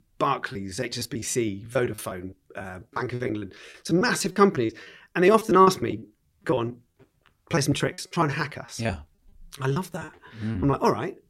barclays hsbc vodafone uh, bank of england some massive companies and they often ask me go on play some tricks try and hack us yeah i love that mm. i'm like all right